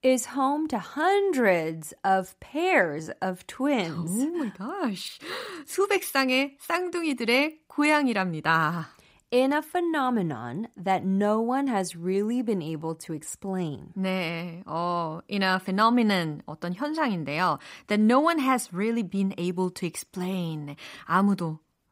is home to hundreds of pairs of twins. 오 마이 갓. 수백쌍의 쌍둥이들의 고향이랍니다. In a phenomenon that no one has really been able to explain. 네, 어, uh, in a phenomenon 어떤 현상인데요. That no one has really been able to explain. 아무도